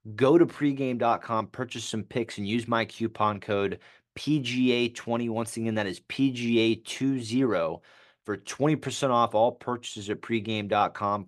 go to pregame.com purchase some picks and use my coupon code PGA20 once again that is PGA20 for 20% off all purchases at pregame.com